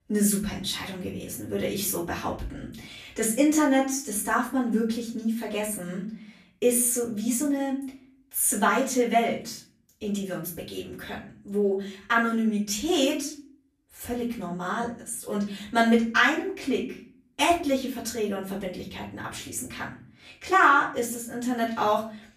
eine super Entscheidung gewesen, würde ich so behaupten. Das Internet, das darf man wirklich nie vergessen, ist so wie so eine zweite Welt in die wir uns begeben können, wo Anonymität völlig normal ist und man mit einem Klick etliche Verträge und Verbindlichkeiten abschließen kann. Klar ist das Internet auch